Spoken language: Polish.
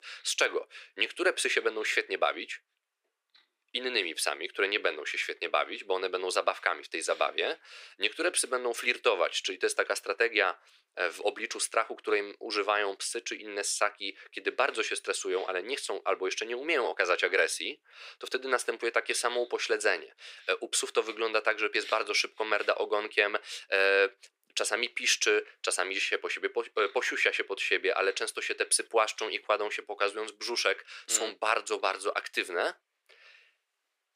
Z czego niektóre psy się będą świetnie bawić. Innymi psami, które nie będą się świetnie bawić, bo one będą zabawkami w tej zabawie. Niektóre psy będą flirtować, czyli to jest taka strategia w obliczu strachu, której używają psy czy inne ssaki, kiedy bardzo się stresują, ale nie chcą albo jeszcze nie umieją okazać agresji, to wtedy następuje takie samo upośledzenie. U psów to wygląda tak, że pies bardzo szybko merda ogonkiem. Czasami piszczy, czasami się po siebie, po, posiusia się pod siebie, ale często się te psy płaszczą i kładą się pokazując brzuszek. Są mm. bardzo, bardzo aktywne.